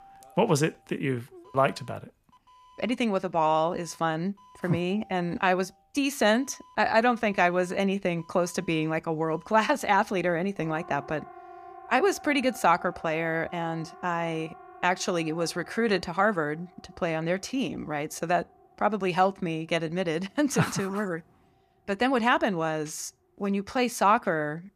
what was it that you liked about it anything with a ball is fun for me and i was decent I, I don't think i was anything close to being like a world class athlete or anything like that but i was a pretty good soccer player and i actually was recruited to harvard to play on their team right so that Probably helped me get admitted into to work. But then what happened was when you play soccer